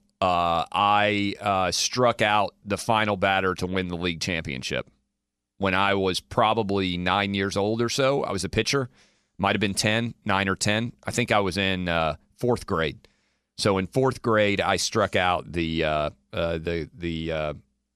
uh, i uh, struck out the final batter to win the league championship when i was probably nine years old or so i was a pitcher might have been 10 9 or 10 i think i was in uh, fourth grade so in fourth grade i struck out the, uh, uh, the,